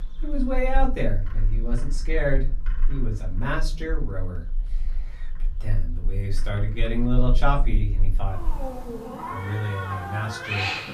He was way out there, but he wasn't scared. He was a master rower. And the waves started getting a little choppy, and he thought, I'm really only a master